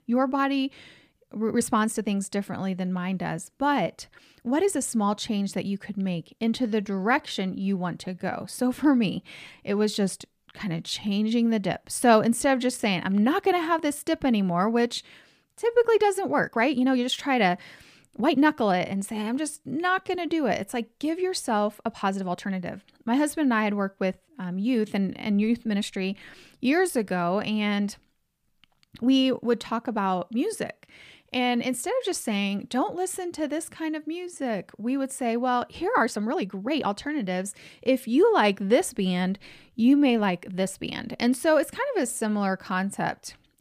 Your body re- responds to things differently than mine does. But what is a small change that you could make into the direction you want to go? So for me, it was just kind of changing the dip. So instead of just saying, I'm not going to have this dip anymore, which Typically doesn't work, right? You know, you just try to white knuckle it and say, I'm just not going to do it. It's like, give yourself a positive alternative. My husband and I had worked with um, youth and, and youth ministry years ago, and we would talk about music. And instead of just saying, don't listen to this kind of music, we would say, well, here are some really great alternatives. If you like this band, you may like this band. And so it's kind of a similar concept